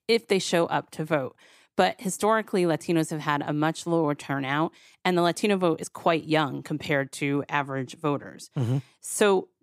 if they show up to vote but historically latinos have had a much lower turnout and the latino vote is quite young compared to average voters mm-hmm. so